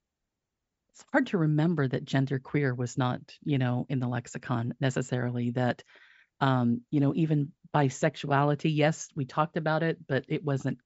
it's hard to remember that genderqueer was not you know in the lexicon necessarily that um you know even Bisexuality. Yes, we talked about it, but it wasn't